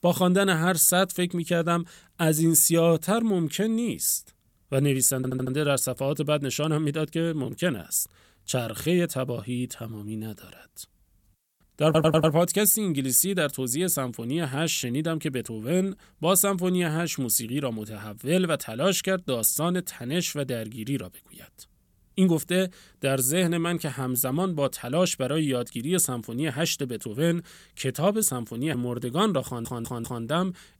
با خواندن هر صد فکر می کردم از این سیاهتر ممکن نیست و نویسنده در صفحات بعد نشان هم میداد که ممکن است چرخه تباهی تمامی ندارد. در پادکست انگلیسی در توضیح سمفونی هشت شنیدم که بتوون با سمفونی هشت موسیقی را متحول و تلاش کرد داستان تنش و درگیری را بگوید. این گفته در ذهن من که همزمان با تلاش برای یادگیری سمفونی هشت بتوون کتاب سمفونی مردگان را خواندم